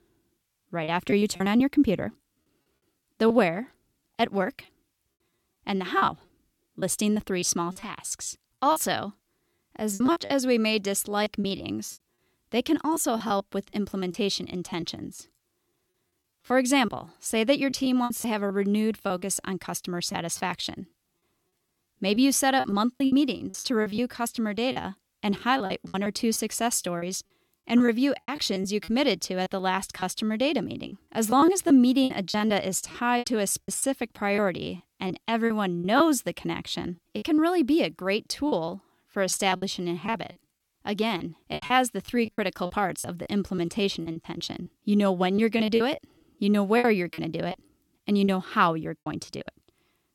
right after you turn on your computer, the where, at work, and the how, listing the three small tasks. Also, as much as we may dislike meetings, they can also help with implementation intentions. For example, say that your team wants to have a renewed focus on customer satisfaction. Maybe you set up monthly meetings to review customer data and highlight one or two success stories. And review actions you committed to at the last customer data meeting. As long as the meeting agenda is tied to a specific priority and everyone knows the connection, it can really be a great tool for establishing a habit. Again, it has the three critical parts of the implementation intention you know when you're going to do it, you know where you're going to do it, and you know how you're going to do it.